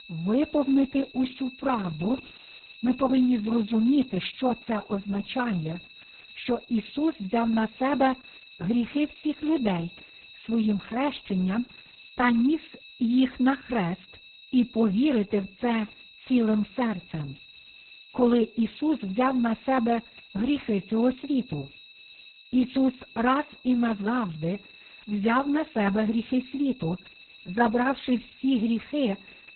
виповнити усю правду, ми повинні зрозуміти, що це означає, що Ісус взяв на себе гріхи всіх людей, своїм хрещенням та ніс їх на хрест і повірити в це цілим серцем, коли Ісус взяв на себе гріхи цього світу, Ісус раз і назавжди. Взяв на себе гріхи світу, забравши всі гріхи